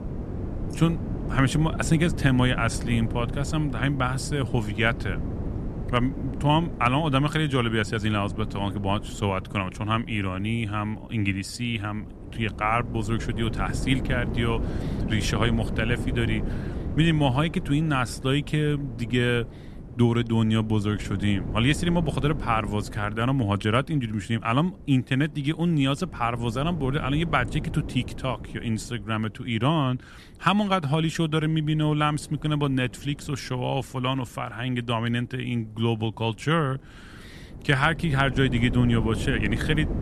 چون همیشه ما اصلا یکی از تمای اصلی این پادکست هم همین بحث هویته و تو هم الان آدم خیلی جالبی هستی از این لحاظ به که با صحبت کنم چون هم ایرانی هم انگلیسی هم توی قرب بزرگ شدی و تحصیل کردی و ریشه های مختلفی داری میدونی ماهایی که توی این نسلایی که دیگه دور دنیا بزرگ شدیم حالا یه سری ما بخاطر پرواز کردن و مهاجرت اینجوری میشدیم الان اینترنت دیگه اون نیاز پرواز هم برده الان یه بچه که تو تیک تاک یا اینستاگرام تو ایران همونقدر حالی شو داره میبینه و لمس میکنه با نتفلیکس و شوا و فلان و فرهنگ دامیننت این گلوبال کلچر که هر کی هر جای دیگه دنیا باشه یعنی خیلی